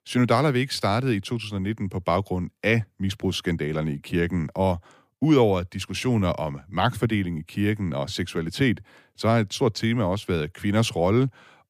Synodala ikke startede i 2019 på baggrund af misbrugsskandalerne i kirken, og udover diskussioner om magtfordeling i kirken og seksualitet, så har et stort tema også været kvinders rolle,